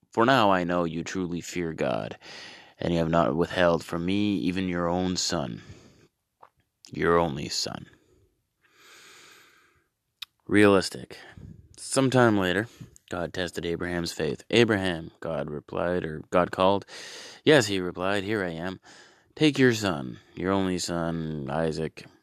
for now, I know you truly fear God. And you have not withheld from me even your own son, your only son. Realistic. Some time later, God tested Abraham's faith. Abraham. God replied, or God called. Yes, he replied. Here I am. Take your son, your only son, Isaac,